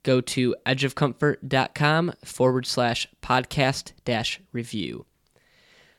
go to edgeofcomfort.com forward slash podcast dash review.